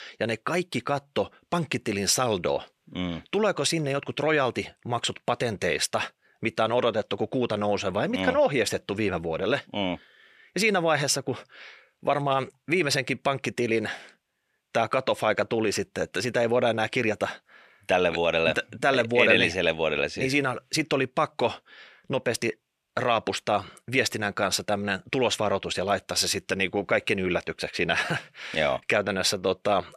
ja ne kaikki katto pankkitilin saldoa. Mm. Tuleeko sinne jotkut maksut patenteista, mitä on odotettu kun kuuta nousee, vai mitkä on mm. ohjeistettu viime vuodelle? Mm. Ja siinä vaiheessa kun varmaan viimeisenkin pankkitilin tämä katofaika tuli sitten, että sitä ei voida enää kirjata. Tälle vuodelle, vuoden, edelliselle niin, vuodelle. Siis. Niin sitten oli pakko nopeasti raapustaa viestinnän kanssa tämmöinen tulosvaroitus ja laittaa se sitten niin kaikkien yllätykseksi siinä käytännössä tota,